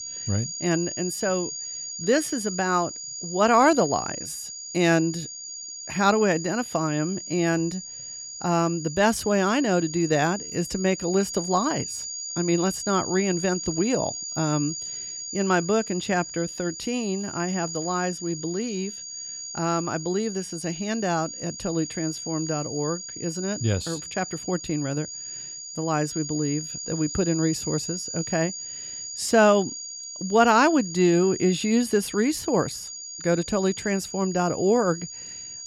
right. And, and so, this is about what are the lies and how do we identify them? And um, the best way I know to do that is to make a list of lies. I mean, let's not reinvent the wheel. Um, in my book, in chapter 13, I have The Lies We Believe. Um, I believe this is a handout at totallytransformed.org, isn't it? Yes. Or chapter 14, rather, The Lies We Believe that we put in resources. Okay. So what I would do is use this resource, go to totallytransformed.org.